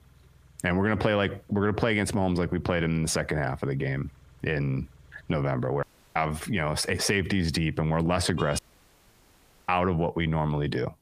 And we're gonna play like we're gonna play against Mahomes like we played him in the second half of the game in November, where have you know safeties deep and we're less aggressive out of what we normally do